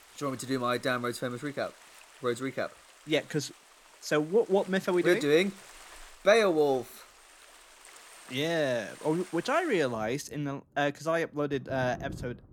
Do you want me to do my Dan Rhodes Famous recap? Rhodes recap? Yeah, because... So what What myth are we We're doing? We're doing Beowulf. Yeah. Or, which I realised in the... Because uh, I uploaded uh, episode